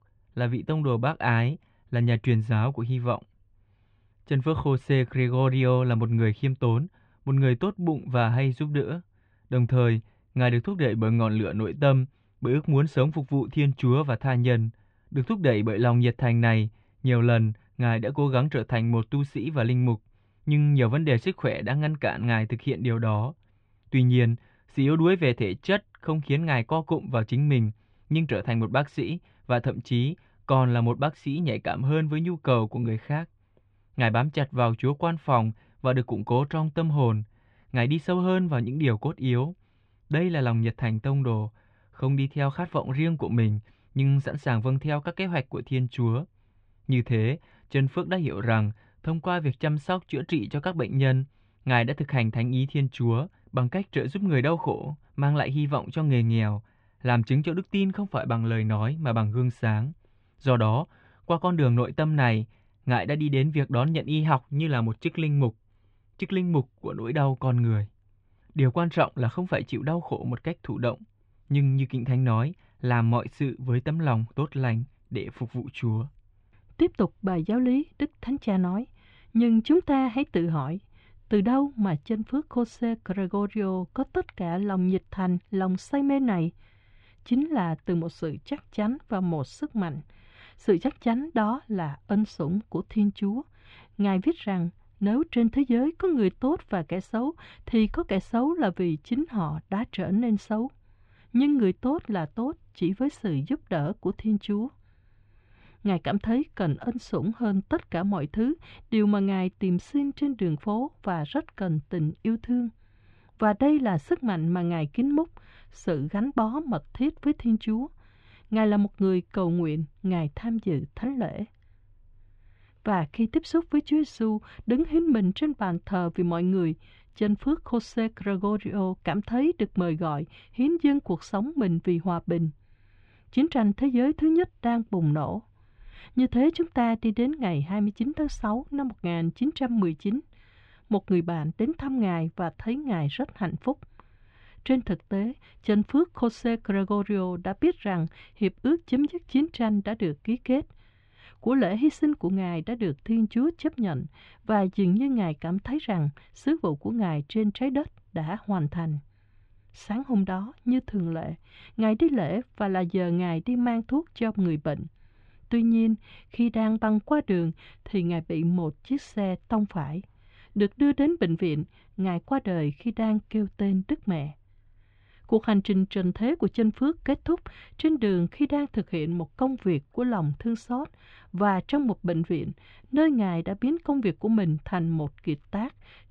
là vị tông đồ bác ái, là nhà truyền giáo của hy vọng. Chân phước Jose Gregorio là một người khiêm tốn, một người tốt bụng và hay giúp đỡ. Đồng thời, Ngài được thúc đẩy bởi ngọn lửa nội tâm, bởi ước muốn sống phục vụ Thiên Chúa và tha nhân được thúc đẩy bởi lòng nhiệt thành này nhiều lần ngài đã cố gắng trở thành một tu sĩ và linh mục nhưng nhiều vấn đề sức khỏe đã ngăn cản ngài thực hiện điều đó tuy nhiên sự yếu đuối về thể chất không khiến ngài co cụm vào chính mình nhưng trở thành một bác sĩ và thậm chí còn là một bác sĩ nhạy cảm hơn với nhu cầu của người khác ngài bám chặt vào chúa quan phòng và được củng cố trong tâm hồn ngài đi sâu hơn vào những điều cốt yếu đây là lòng nhiệt thành tông đồ không đi theo khát vọng riêng của mình nhưng sẵn sàng vâng theo các kế hoạch của thiên chúa. Như thế, Trần Phước đã hiểu rằng thông qua việc chăm sóc chữa trị cho các bệnh nhân, ngài đã thực hành thánh ý thiên chúa bằng cách trợ giúp người đau khổ, mang lại hy vọng cho người nghèo, làm chứng cho đức tin không phải bằng lời nói mà bằng gương sáng. Do đó, qua con đường nội tâm này, ngài đã đi đến việc đón nhận y học như là một chức linh mục, chức linh mục của nỗi đau con người. Điều quan trọng là không phải chịu đau khổ một cách thụ động, nhưng như kinh thánh nói làm mọi sự với tấm lòng tốt lành để phục vụ Chúa. Tiếp tục bài giáo lý Đức Thánh Cha nói, nhưng chúng ta hãy tự hỏi, từ đâu mà chân phước Jose Gregorio có tất cả lòng nhiệt thành, lòng say mê này? Chính là từ một sự chắc chắn và một sức mạnh. Sự chắc chắn đó là ân sủng của Thiên Chúa. Ngài viết rằng, nếu trên thế giới có người tốt và kẻ xấu, thì có kẻ xấu là vì chính họ đã trở nên xấu nhưng người tốt là tốt chỉ với sự giúp đỡ của thiên chúa ngài cảm thấy cần ân sủng hơn tất cả mọi thứ điều mà ngài tìm xin trên đường phố và rất cần tình yêu thương và đây là sức mạnh mà ngài kính múc sự gánh bó mật thiết với thiên chúa ngài là một người cầu nguyện ngài tham dự thánh lễ và khi tiếp xúc với Chúa Giêsu đứng hiến mình trên bàn thờ vì mọi người, chân phước Jose Gregorio cảm thấy được mời gọi hiến dâng cuộc sống mình vì hòa bình. Chiến tranh thế giới thứ nhất đang bùng nổ. Như thế chúng ta đi đến ngày 29 tháng 6 năm 1919. Một người bạn đến thăm Ngài và thấy Ngài rất hạnh phúc. Trên thực tế, chân phước Jose Gregorio đã biết rằng Hiệp ước chấm dứt chiến tranh đã được ký kết của lễ hy sinh của ngài đã được thiên chúa chấp nhận và dường như ngài cảm thấy rằng sứ vụ của ngài trên trái đất đã hoàn thành sáng hôm đó như thường lệ ngài đi lễ và là giờ ngài đi mang thuốc cho người bệnh tuy nhiên khi đang băng qua đường thì ngài bị một chiếc xe tông phải được đưa đến bệnh viện ngài qua đời khi đang kêu tên đức mẹ Cuộc hành trình trần thế của chân phước kết thúc trên đường khi đang thực hiện một công việc của lòng thương xót và trong một bệnh viện, nơi Ngài đã biến công việc của mình thành một kiệt tác